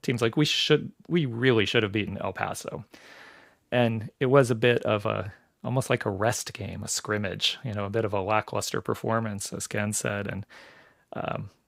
teams like we should we really should have beaten El Paso and it was a bit of a Almost like a rest game, a scrimmage, you know, a bit of a lackluster performance, as Ken said. And um,